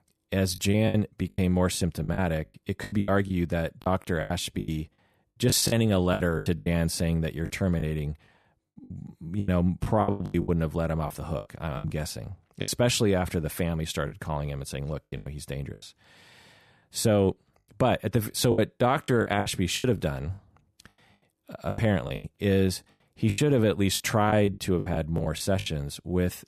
as Jan became more symptomatic, it could be argued that Dr. Ashby just sending a letter to Jan saying that you're terminating, you know, probably wouldn't have let him off the hook, I'm guessing, especially after the family started calling him and saying, look, you know, he's dangerous. So, but at the, so what Dr. Ashby should have done apparently is he should have at least tried to have had more sessions with